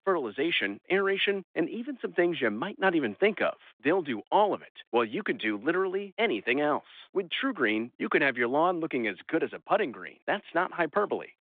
fertilization, aeration, and even some things you might not even think of. They'll do all of it, while well, you can do literally anything else. With True Green, you can have your lawn looking as good as a putting green. That's not hyperbole.